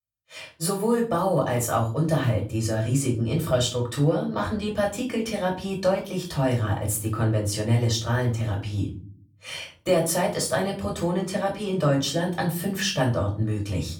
sowohl bau als auch unterhalt dieser riesigen infrastruktur machen die partikeltherapie deutlich teurer als die konventionelle strahlentherapie derzeit ist eine protonentherapie in deutschland an fünf standorten möglich.